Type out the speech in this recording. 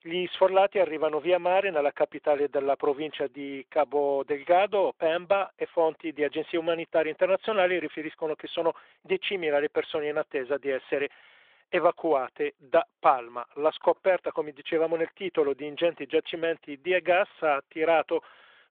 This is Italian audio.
Gli sfollati arrivano via mare nella capitale della provincia di Cabo Delgado, Pemba, e fonti di agenzie umanitarie internazionali riferiscono che sono 10.000 le persone in attesa di essere evacuate da Palma. La scoperta, come dicevamo nel titolo, di ingenti giacimenti di gas ha attirato